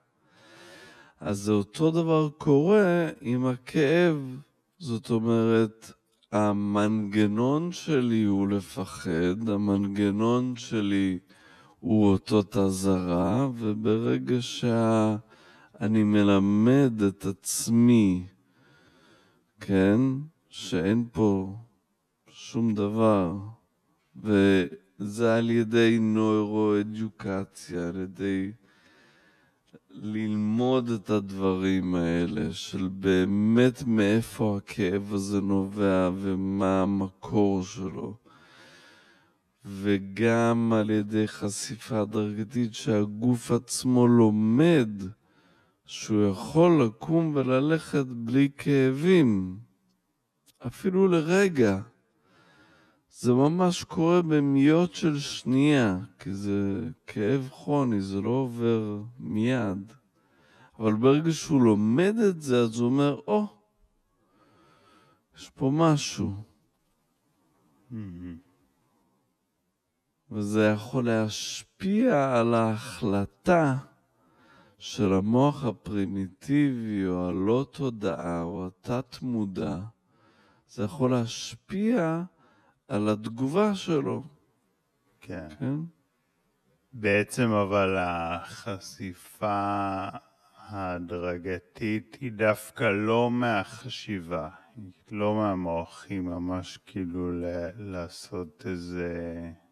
אז זה אותו דבר קורה עם הכאב, זאת אומרת, המנגנון שלי הוא לפחד, המנגנון שלי הוא אותות אזהרה, וברגע שאני שה... מלמד את עצמי, כן, שאין פה שום דבר, וזה על ידי נוירו-אדיוקציה, על ידי ללמוד את הדברים האלה, של באמת מאיפה הכאב הזה נובע ומה המקור שלו, וגם על ידי חשיפה דרגתית שהגוף עצמו לומד, שהוא יכול לקום וללכת בלי כאבים, אפילו לרגע. זה ממש קורה במיעוט של שנייה, כי זה כאב חוני, זה לא עובר מיד. אבל ברגע שהוא לומד את זה, אז הוא אומר, או, oh, יש פה משהו. Mm-hmm. וזה יכול להשפיע על ההחלטה של המוח הפרימיטיבי, או הלא תודעה, או התת מודע. זה יכול להשפיע על התגובה שלו. כן. כן? בעצם, אבל החשיפה ההדרגתית היא דווקא לא מהחשיבה, היא לא מהמוחים, ממש כאילו ל- לעשות איזה